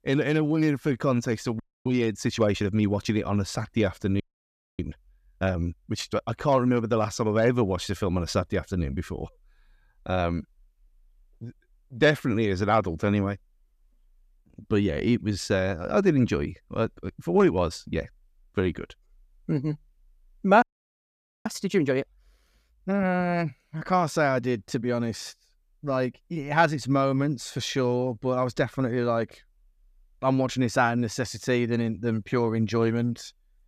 in a in a weird food context, a weird situation of me watching it on a Saturday afternoon. Um which I can't remember the last time I've ever watched a film on a Saturday afternoon before. Um, definitely as an adult, anyway. But yeah, it was. Uh, I did enjoy it. for what it was. Yeah, very good. Mm-hmm. Mass, did you enjoy it? Uh, I can't say I did to be honest. Like it has its moments for sure, but I was definitely like, I'm watching this out of necessity than in, than pure enjoyment,